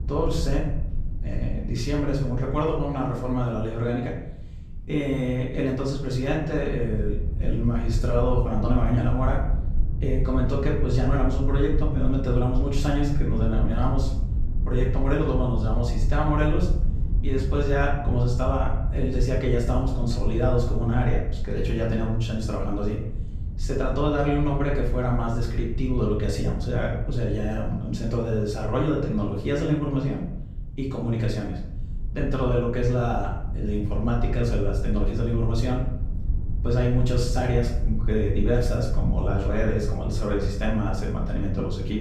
en eh, diciembre, según recuerdo, por una reforma de la ley orgánica. Eh, el entonces presidente, el, el magistrado Juan Antonio Magaña de la Mora, eh, comentó que pues ya no éramos un proyecto. Finalmente, duramos muchos años, que nos denominábamos Proyecto Morelos, luego nos llamamos Sistema Morelos, y después ya, como se estaba, él decía que ya estábamos consolidados como un área, pues, que de hecho ya teníamos muchos años trabajando así. Se trató de darle un nombre que fuera más descriptivo de lo que hacíamos. O sea, ya era un centro de desarrollo de tecnologías de la información y comunicaciones. Dentro de lo que es la, la informática, o sea, las tecnologías de la información, pues hay muchas áreas diversas, como las redes, como el desarrollo de sistemas, el mantenimiento de los